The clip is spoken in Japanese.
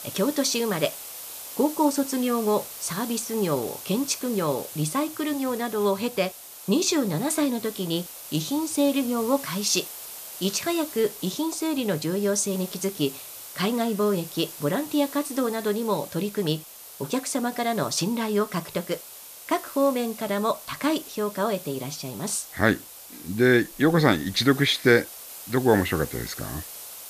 京都市生まれ。高校卒業後、サービス業、建築業、リサイクル業などを経て、27歳の時に遺品整理業を開始。いち早く遺品整理の重要性に気づき、海外貿易、ボランティア活動などにも取り組み、お客様からの信頼を獲得。各方面からも高い評価を得ていらっしゃいます。はい。で、ヨ子コさん、一読して、どこが面白かったですか